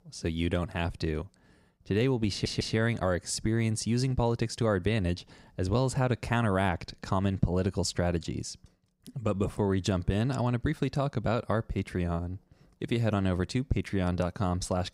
so you don't have to. Today, we'll be sharing our experience using politics to our advantage, as well as how to counteract common political strategies. But before we jump in, I want to briefly talk about our Patreon. If you head on over to patreon.com slash